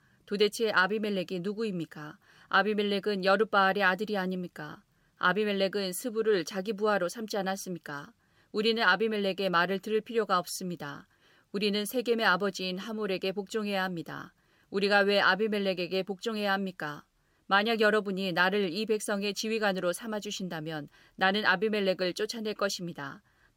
도대체 아비멜렉이 누구입니까? 아비멜렉은 여룻바알의 아들이 아닙니까. 아비멜렉은 스불을 자기 부하로 삼지 않았습니까. 우리는 아비멜렉의 말을 들을 필요가 없습니다. 우리는 세겜의 아버지인 하물에게 복종해야 합니다. 우리가 왜 아비멜렉에게 복종해야 합니까. 만약 여러분이 나를 이 백성의 지휘관으로 삼아주신다면 나는 아비멜렉을 쫓아낼 것입니다.